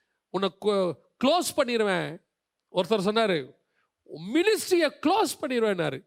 உன்னை க்ளோஸ் பண்ணிருவேன் ஒருத்தர் சொன்னாரு மினிஸ்ட்ரியாரு